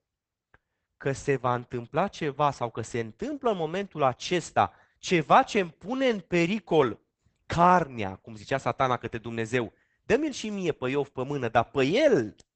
că se va întâmpla ceva sau că se întâmplă în momentul acesta ceva ce îmi pune în pericol carnea, cum zicea satana către Dumnezeu, dă mi și mie pe Iov pe mână, dar pe el,